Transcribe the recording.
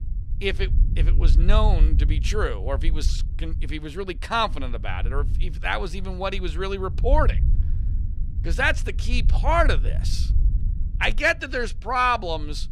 if it. If it was known to be true, or if he was, if he was really confident about it, or if if that was even what he was really reporting, because that's the key part of this. I get that there's problems